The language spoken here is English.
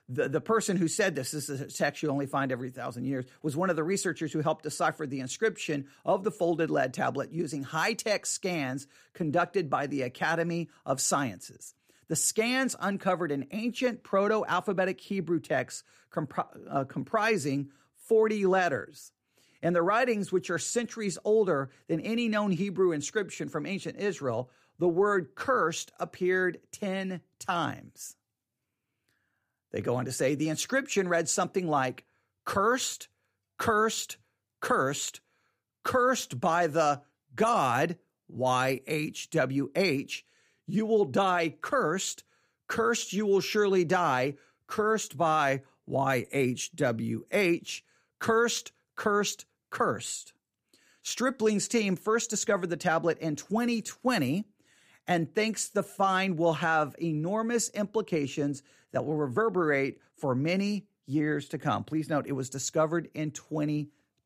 the person who said this this is a text you only find every thousand years was one of the researchers who helped decipher the inscription of the folded lead tablet using high-tech scans conducted by the Academy of Sciences. The scans uncovered an ancient proto-alphabetic Hebrew text comp- uh, comprising 40 letters. In the writings, which are centuries older than any known Hebrew inscription from ancient Israel, the word cursed appeared 10 times. They go on to say the inscription read something like cursed, cursed, cursed, cursed by the God, Y H W H, you will die cursed, cursed, you will surely die, cursed by Y H W H, cursed. Cursed, cursed. Stripling's team first discovered the tablet in 2020 and thinks the find will have enormous implications that will reverberate for many years to come. Please note, it was discovered in